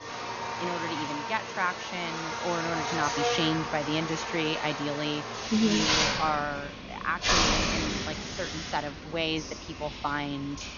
in order to even get traction or in order to not be shamed by the industry, ideally, mm-hmm. you are acting in like a certain set of ways that people find